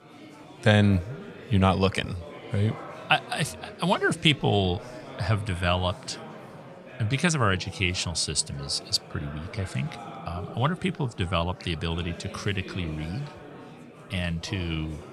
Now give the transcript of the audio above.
then you're not looking, right? I, I I wonder if people have developed and because of our educational system is is pretty weak, I think. Um, I wonder if people have developed the ability to critically read and to